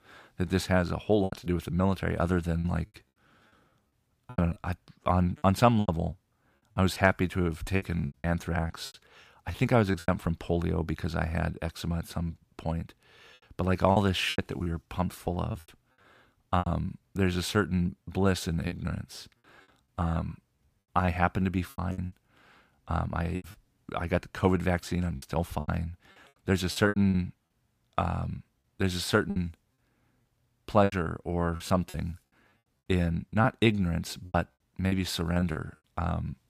that this has a whole lot to do with the military, other than like. I don't know. I, on on some level, I was happy to have taken anthrax. I think I was exempt from polio because I had eczema at some point. But like all this shit that we were pumped full of, um, there's a certain bliss in ignorance. Um, I happen to be fine. Um, I've I got the COVID vaccine. I'm still fine. There's a certain um, there's a certain pleasure or something in not ignorance but maybe surrender um,